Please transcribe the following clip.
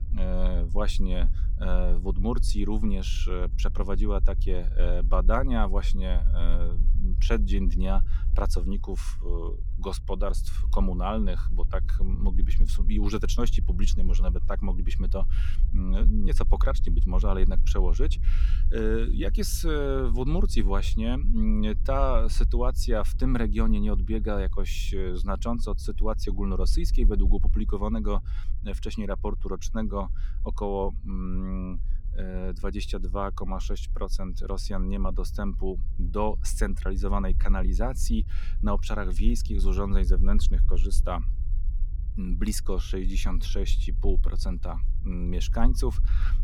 właśnie w Odmurcji, również przeprowadziła takie badania właśnie przeddzień dnia pracowników gospodarstw komunalnych, bo tak moglibyśmy w sumie, i użyteczności publicznej, może nawet tak moglibyśmy to nieco pokracznie być może, ale jednak przełożyć. Jak jest w Odmurcji, właśnie, ta sytuacja w tym regionie nie odbiega jakoś Znacząco od sytuacji ogólnorosyjskiej. Według opublikowanego wcześniej raportu rocznego, około 22,6% Rosjan nie ma dostępu do scentralizowanej kanalizacji. Na obszarach wiejskich z urządzeń zewnętrznych korzysta. Blisko 66,5% mieszkańców,